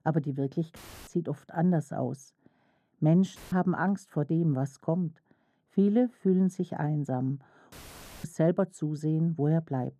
aber die Wirklichkeit sieht oft anders aus. Menschen haben Angst vor dem, was kommt. Viele fühlen sich einsam muss selber zusehen, wo er